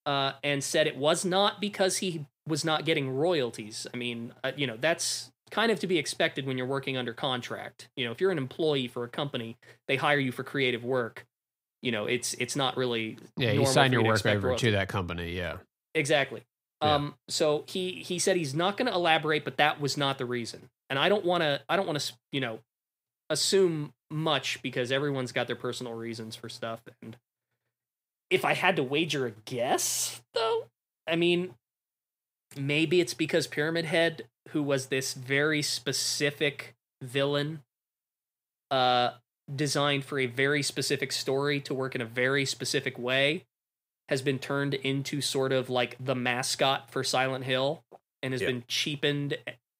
and said it was not because he was not getting royalties i mean uh, you know that's kind of to be expected when you're working under contract you know if you're an employee for a company they hire you for creative work you know it's it's not really yeah normal you sign for you your work over growth. to that company yeah exactly yeah. um so he he said he's not going to elaborate but that was not the reason and i don't want to i don't want to you know assume much because everyone's got their personal reasons for stuff and if i had to wager a guess though i mean maybe it's because pyramid head who was this very specific villain, uh, designed for a very specific story to work in a very specific way, has been turned into sort of like the mascot for Silent Hill, and has yeah. been cheapened